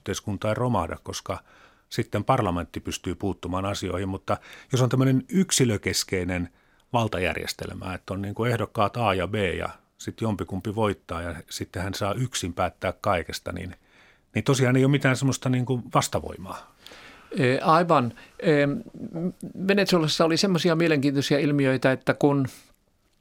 ei romahda, koska sitten parlamentti pystyy puuttumaan asioihin, mutta jos on tämmöinen yksilökeskeinen valtajärjestelmä, että on niin kuin ehdokkaat A ja B ja sitten jompikumpi voittaa ja sitten hän saa yksin päättää kaikesta, niin, niin tosiaan ei ole mitään semmoista niin kuin vastavoimaa. Aivan. Venezuelassa oli semmoisia mielenkiintoisia ilmiöitä, että kun,